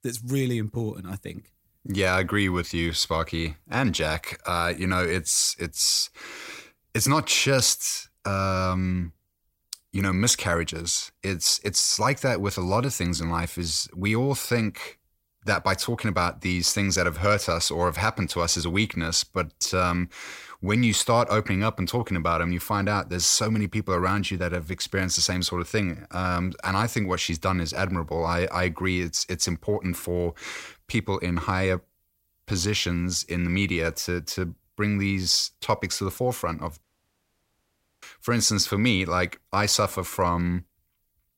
that's really important i think yeah i agree with you sparky and jack Uh, you know it's it's it's not just um you know miscarriages it's it's like that with a lot of things in life is we all think that by talking about these things that have hurt us or have happened to us is a weakness. But um, when you start opening up and talking about them, you find out there's so many people around you that have experienced the same sort of thing. Um, and I think what she's done is admirable. I, I agree. It's it's important for people in higher positions in the media to to bring these topics to the forefront of For instance, for me, like I suffer from